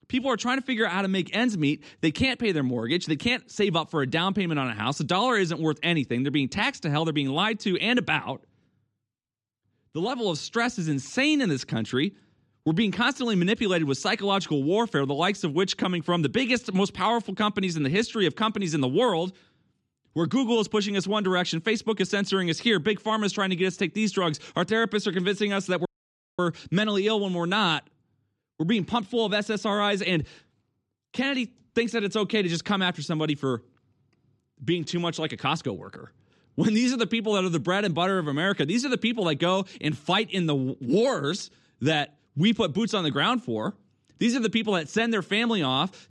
People are trying to figure out how to make ends meet. They can't pay their mortgage. They can't save up for a down payment on a house. A dollar isn't worth anything. They're being taxed to hell. They're being lied to and about. The level of stress is insane in this country. We're being constantly manipulated with psychological warfare, the likes of which coming from the biggest, most powerful companies in the history of companies in the world. Where Google is pushing us one direction, Facebook is censoring us here, Big Pharma is trying to get us to take these drugs, our therapists are convincing us that we're mentally ill when we're not. We're being pumped full of SSRIs, and Kennedy thinks that it's okay to just come after somebody for being too much like a Costco worker. When these are the people that are the bread and butter of America, these are the people that go and fight in the wars that we put boots on the ground for. These are the people that send their family off